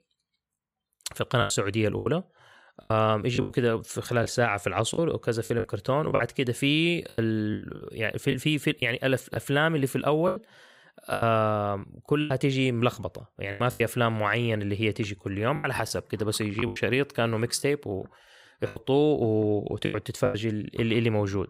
في القناه السعوديه الاولى يجيبوا كده في خلال ساعة في العصر وكذا فيلم كرتون وبعد كده في ال... يعني في, في في يعني الأفلام اللي في الأول كلها تيجي ملخبطة يعني ما في أفلام معين اللي هي تيجي كل يوم على حسب كده بس يجيبوا شريط كانوا ميكس تيب ويحطوه و... وتقعد تتفرج اللي